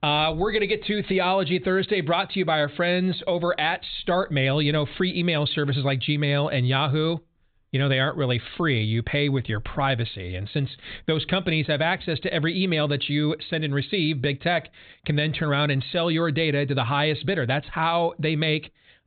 Uh, we're going to get to Theology Thursday, brought to you by our friends over at Startmail, you know, free email services like Gmail and Yahoo. You know, they aren't really free. You pay with your privacy. And since those companies have access to every email that you send and receive, big tech can then turn around and sell your data to the highest bidder. That's how they make